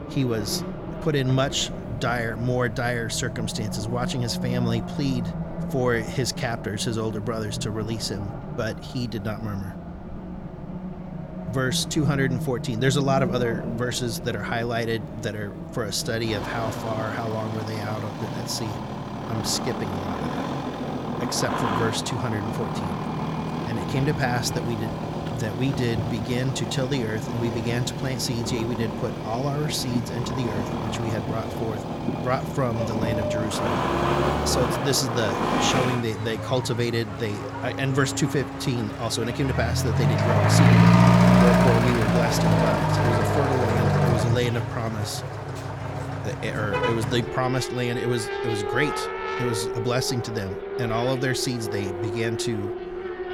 he was put in much dire, more dire circumstances, watching his family plead for his captors, his older brothers, to release him but he did not murmur verse 214 there's a lot of other verses that are highlighted that are for a study of how far how long were they out at sea i'm skipping a lot of that except for verse 214 and it came to pass that we did that we did begin to till the earth and we began to plant seeds yea we did put all our seeds into the earth which we had brought forth brought from the land of jerusalem so it's, this is the showing they, they cultivated they and verse 215 also and it came to pass that they did grow exceedingly wherefore we were blessed in abundance it was a fertile land it was a land of promise or it was the promised land it was it was great it was a blessing to them and all of their seeds they began to